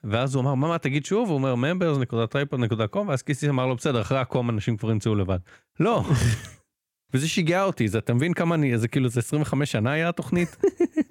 ואז הוא אמר, מה, מה, תגיד שוב, הוא אומר, members.tripod.com, ואז כיסי אמר לו, בסדר, אחרי הקום אנשים כבר ימצאו לבד. לא. וזה שיגע אותי, זה אתה מבין כמה אני, זה כאילו זה 25 שנה היה התוכנית,